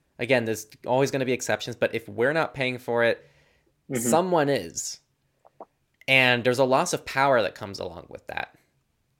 again there's always gonna be exceptions, but if we're not paying for it, mm-hmm. someone is. And there's a loss of power that comes along with that